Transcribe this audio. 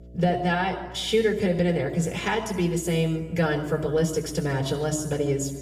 that that shooter could have been in there, because it had to be the same gun for ballistics to match, unless somebody is